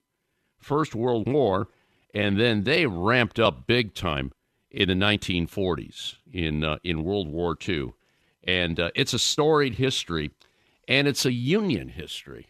First World War, and then they ramped up big time in the 1940s in, uh, in World War II. And uh, it's a storied history, and it's a Union history.